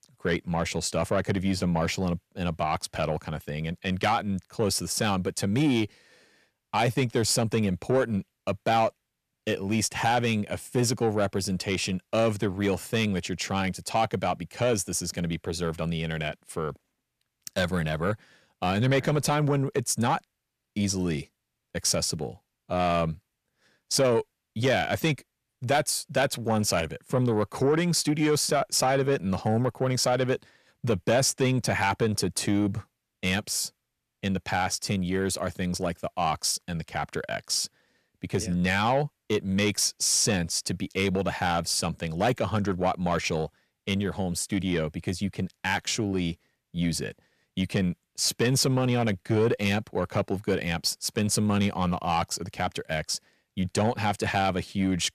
great Marshall stuff, or I could have used a Marshall in a, in a box pedal kind of thing and, and gotten close to the sound. But to me, I think there's something important about at least having a physical representation of the real thing that you're trying to talk about because this is going to be preserved on the internet for ever and ever. Uh, and there may come a time when it's not easily accessible. Um, so yeah, I think that's that's one side of it. From the recording studio side of it and the home recording side of it, the best thing to happen to tube amps in the past 10 years are things like the Ox and the Captor X. because yeah. now, it makes sense to be able to have something like a 100 watt Marshall in your home studio because you can actually use it. You can spend some money on a good amp or a couple of good amps, spend some money on the AUX or the Captor X. You don't have to have a huge